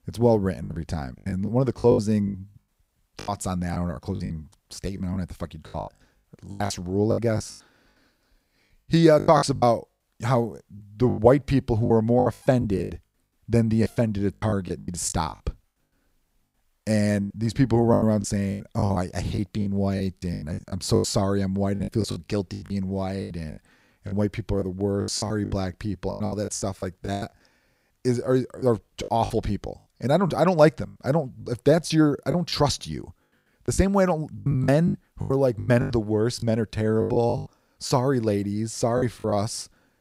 It's well written every time. And one of the closing thoughts on that, or closing statement, I don't know what the fuck you'd call it, last rule, I guess. He uh, talks about how the white people who are more offended than the offended at Target need to stop. And these people who run around saying, Oh, I, I hate being white and I, I'm so sorry I'm white and I feel so guilty being white and, and white people are the worst. Sorry, black people and all that stuff like that is are, are awful people. And I don't I don't like them. I don't if that's your I don't trust you. The same way I don't the men who are like men are the worst, men are terrible, sorry ladies, sorry for us.